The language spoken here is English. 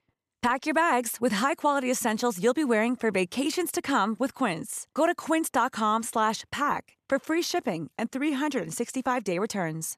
Pack your bags with high-quality essentials you'll be wearing for vacations to come with Quince. Go to quince.com/pack for free shipping and 365-day returns.